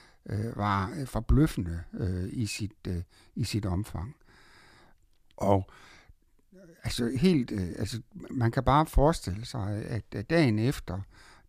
var forbløffende i sit, i sit omfang og altså helt altså, man kan bare forestille sig at dagen efter